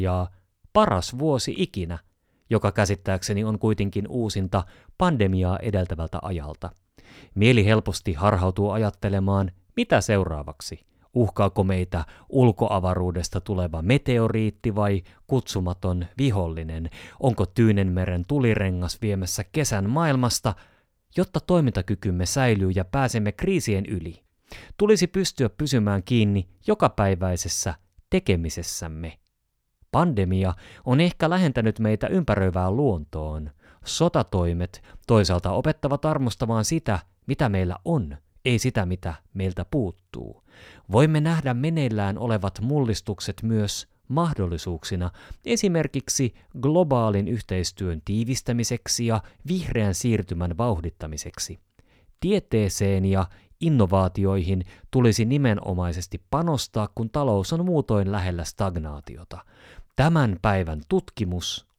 Paras vuosi ikinä, joka käsittääkseni on kuitenkin uusinta pandemiaa edeltävältä ajalta. Mieli helposti harhautuu ajattelemaan, mitä seuraavaksi – uhkaako meitä ulkoavaruudesta tuleva meteoriitti vai kutsumaton vihollinen, onko Tyynenmeren tulirengas viemässä kesän maailmasta, jotta toimintakykymme säilyy ja pääsemme kriisien yli. Tulisi pystyä pysymään kiinni jokapäiväisessä tekemisessämme. Pandemia on ehkä lähentänyt meitä ympäröivään luontoon. Sotatoimet toisaalta opettavat armostamaan sitä, mitä meillä on ei sitä, mitä meiltä puuttuu. Voimme nähdä meneillään olevat mullistukset myös mahdollisuuksina esimerkiksi globaalin yhteistyön tiivistämiseksi ja vihreän siirtymän vauhdittamiseksi. Tieteeseen ja innovaatioihin tulisi nimenomaisesti panostaa, kun talous on muutoin lähellä stagnaatiota. Tämän päivän tutkimus